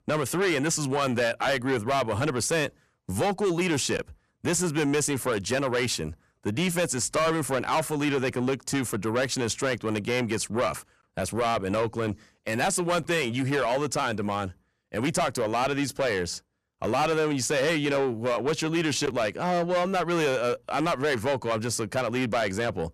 Number three, and this is one that I agree with Rob 100%, vocal leadership. This has been missing for a generation. The defense is starving for an alpha leader they can look to for direction and strength when the game gets rough. That's Rob in Oakland. And that's the one thing you hear all the time, Damon. And we talk to a lot of these players. A lot of them, when you say, hey, you know, what's your leadership like? Oh, well, I'm not really, a, I'm not very vocal. I'm just a kind of lead by example.